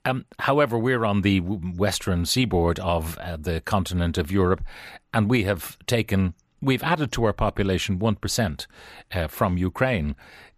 Um, however, we're on the western seaboard of uh, the continent of Europe, and we have taken. We've added to our population 1% uh, from Ukraine.